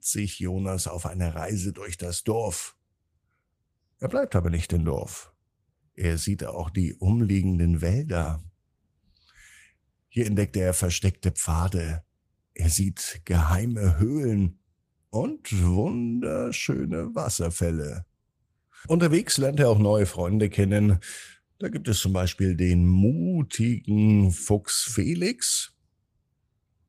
sich Jonas auf eine Reise durch das Dorf. Er bleibt aber nicht im Dorf. Er sieht auch die umliegenden Wälder. Hier entdeckt er versteckte Pfade. Er sieht geheime Höhlen und wunderschöne Wasserfälle. Unterwegs lernt er auch neue Freunde kennen. Da gibt es zum Beispiel den mutigen Fuchs Felix,